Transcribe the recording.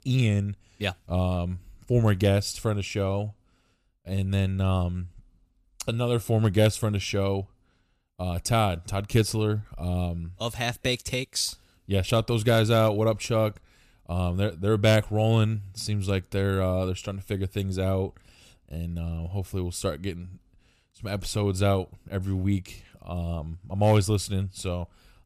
Ian. Yeah. Um, former guest, friend of show. And then um, another former guest, friend of show, uh, Todd, Todd Kitzler. Um, of Half-Baked Takes. Yeah, shout those guys out what up Chuck um, they're, they're back rolling seems like they're uh, they're starting to figure things out and uh, hopefully we'll start getting some episodes out every week um, I'm always listening so